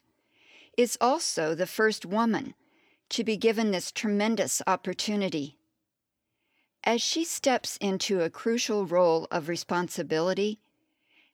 is also the first woman to be given this tremendous opportunity. As she steps into a crucial role of responsibility,